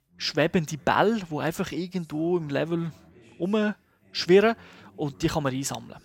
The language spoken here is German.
schwebende Bälle, wo einfach irgendwo im Level umschwirren. und die kann man einsammeln